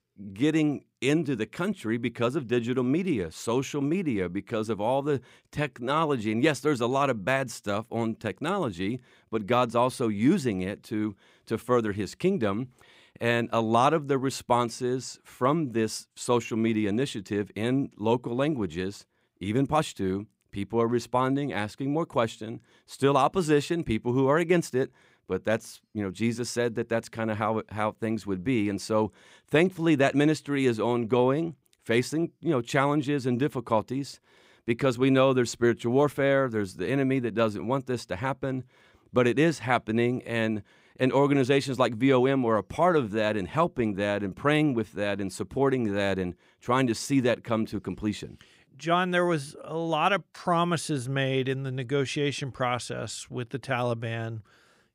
getting into the country because of digital media social media because of all the technology and yes there's a lot of bad stuff on technology but god's also using it to to further his kingdom and a lot of the responses from this social media initiative in local languages even pashtu people are responding asking more questions still opposition people who are against it but that's you know jesus said that that's kind of how, how things would be and so thankfully that ministry is ongoing facing you know challenges and difficulties because we know there's spiritual warfare there's the enemy that doesn't want this to happen but it is happening and and organizations like vom are a part of that and helping that and praying with that and supporting that and trying to see that come to completion john there was a lot of promises made in the negotiation process with the taliban